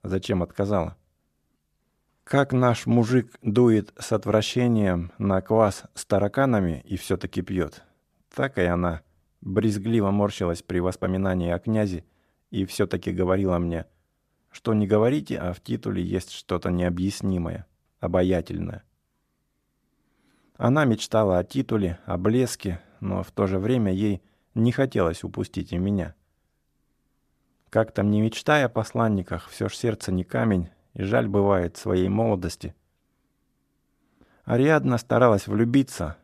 Зачем отказала? Как наш мужик дует с отвращением на квас с тараканами и все-таки пьет, так и она брезгливо морщилась при воспоминании о князе и все-таки говорила мне, что не говорите, а в титуле есть что-то необъяснимое, обаятельное. Она мечтала о титуле, о блеске, но в то же время ей не хотелось упустить и меня. Как там не мечтая о посланниках, все ж сердце не камень и жаль бывает своей молодости. Ариадна старалась влюбиться,